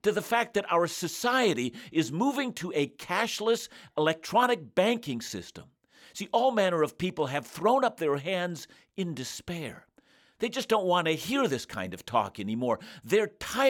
to the fact that our society is moving to a cashless electronic banking system. See, all manner of people have thrown up their hands in despair. They just don't want to hear this kind of talk anymore. They're